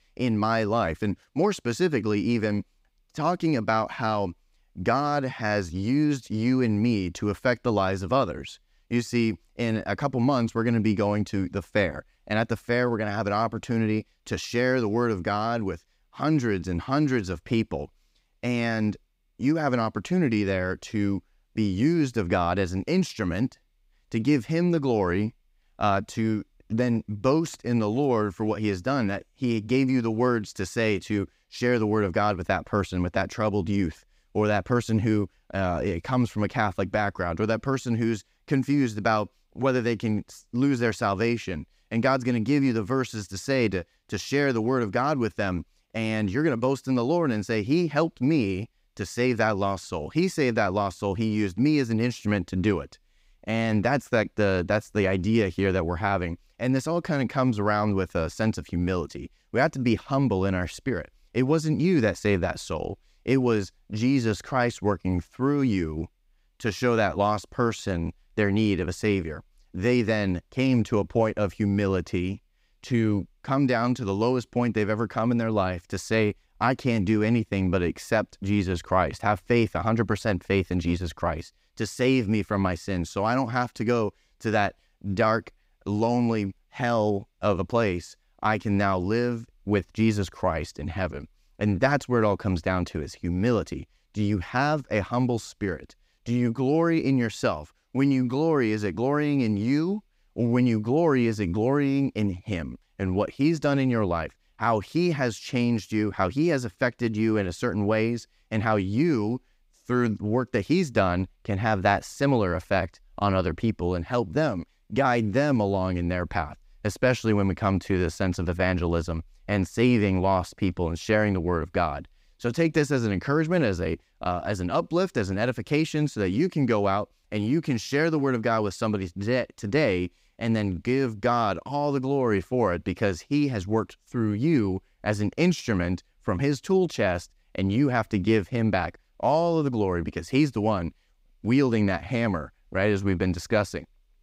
in my life and more specifically even talking about how god has used you and me to affect the lives of others you see, in a couple months, we're going to be going to the fair. And at the fair, we're going to have an opportunity to share the word of God with hundreds and hundreds of people. And you have an opportunity there to be used of God as an instrument to give him the glory, uh, to then boast in the Lord for what he has done, that he gave you the words to say to share the word of God with that person, with that troubled youth. Or that person who uh, comes from a Catholic background, or that person who's confused about whether they can lose their salvation. And God's gonna give you the verses to say, to, to share the word of God with them. And you're gonna boast in the Lord and say, He helped me to save that lost soul. He saved that lost soul. He used me as an instrument to do it. And that's the, the, that's the idea here that we're having. And this all kind of comes around with a sense of humility. We have to be humble in our spirit. It wasn't you that saved that soul. It was Jesus Christ working through you to show that lost person their need of a savior. They then came to a point of humility to come down to the lowest point they've ever come in their life to say, I can't do anything but accept Jesus Christ, have faith, 100% faith in Jesus Christ to save me from my sins. So I don't have to go to that dark, lonely hell of a place. I can now live with Jesus Christ in heaven. And that's where it all comes down to is humility. Do you have a humble spirit? Do you glory in yourself? When you glory is it glorying in you or when you glory is it glorying in him and what he's done in your life? How he has changed you, how he has affected you in a certain ways and how you through the work that he's done can have that similar effect on other people and help them guide them along in their path. Especially when we come to the sense of evangelism and saving lost people and sharing the word of God. So, take this as an encouragement, as, a, uh, as an uplift, as an edification, so that you can go out and you can share the word of God with somebody today and then give God all the glory for it because he has worked through you as an instrument from his tool chest. And you have to give him back all of the glory because he's the one wielding that hammer, right? As we've been discussing.